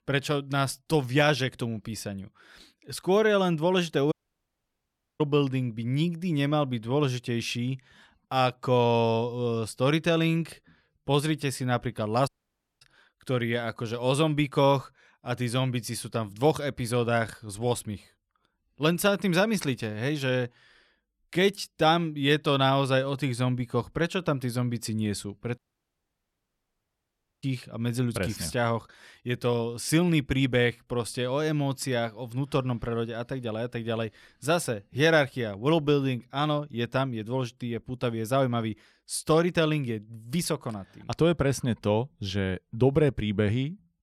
prečo nás to viaže k tomu písaniu. Skôr je len dôležité uvedomovať worldbuilding by nikdy nemal byť dôležitejší ako storytelling. Pozrite si napríklad Last ktorý je akože o zombíkoch a tí zombíci sú tam v dvoch epizódach z 8. Len sa tým zamyslíte, hej, že keď tam je to naozaj o tých zombíkoch, prečo tam tí zombíci nie sú? Pretože ľudských a medziľudských vzťahoch. Je to silný príbeh, proste o emóciách, o vnútornom prerode a tak ďalej a tak ďalej. Zase hierarchia, world building, áno, je tam, je dôležitý, je pútavý, je zaujímavý. Storytelling je vysoko nad tým. A to je presne to, že dobré príbehy,